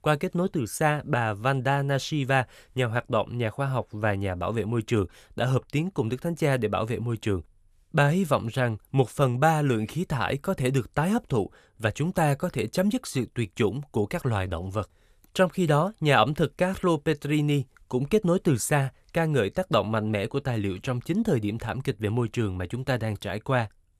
qua kết nối từ xa bà vanda nashiva nhà hoạt động nhà khoa học và nhà bảo vệ môi trường đã hợp tiếng cùng đức thánh cha để bảo vệ môi trường bà hy vọng rằng một phần ba lượng khí thải có thể được tái hấp thụ và chúng ta có thể chấm dứt sự tuyệt chủng của các loài động vật trong khi đó nhà ẩm thực carlo petrini cũng kết nối từ xa ca ngợi tác động mạnh mẽ của tài liệu trong chính thời điểm thảm kịch về môi trường mà chúng ta đang trải qua